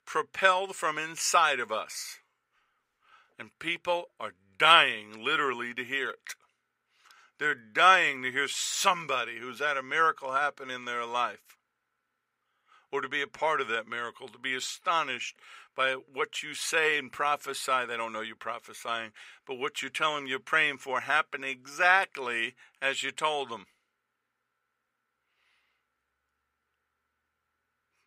propelled from inside of us and people are dying literally to hear it they're dying to hear somebody who's had a miracle happen in their life or to be a part of that miracle to be astonished by what you say and prophesy they don't know you prophesying but what you tell them you're praying for happen exactly as you told them